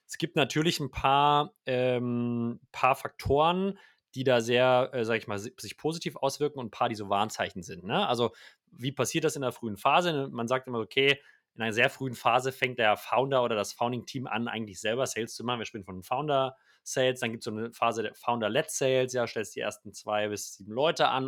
Es gibt natürlich ein paar, ähm, paar Faktoren, die da sehr, äh, sag ich mal, sich positiv auswirken und ein paar, die so Warnzeichen sind. Ne? Also, wie passiert das in der frühen Phase? Man sagt immer, okay, in einer sehr frühen Phase fängt der Founder oder das Founding-Team an, eigentlich selber Sales zu machen. Wir spielen von einem Founder. Sales, dann gibt es so eine Phase der Founder-Led-Sales, ja, stellst die ersten zwei bis sieben Leute an,